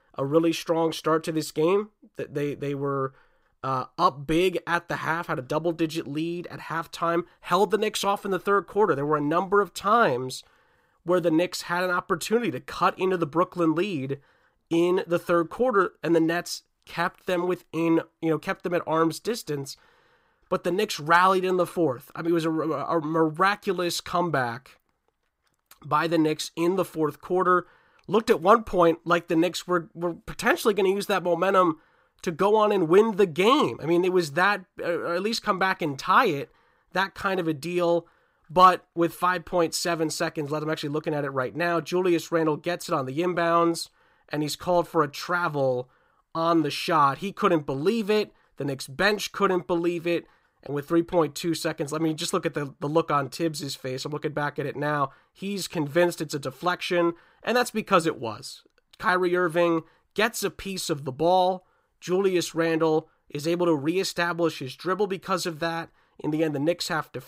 a really strong start to this game. they they, they were uh, up big at the half, had a double digit lead at halftime, held the Knicks off in the third quarter. There were a number of times. Where the Knicks had an opportunity to cut into the Brooklyn lead in the third quarter, and the Nets kept them within, you know, kept them at arm's distance. But the Knicks rallied in the fourth. I mean, it was a, a miraculous comeback by the Knicks in the fourth quarter. Looked at one point like the Knicks were, were potentially going to use that momentum to go on and win the game. I mean, it was that, or at least come back and tie it, that kind of a deal. But with 5.7 seconds let i actually looking at it right now. Julius randall gets it on the inbounds, and he's called for a travel on the shot. He couldn't believe it. The Knicks bench couldn't believe it. And with 3.2 seconds, let I me mean, just look at the, the look on Tibbs's face. I'm looking back at it now. He's convinced it's a deflection, and that's because it was. Kyrie Irving gets a piece of the ball. Julius randall is able to reestablish his dribble because of that. In the end, the Knicks have to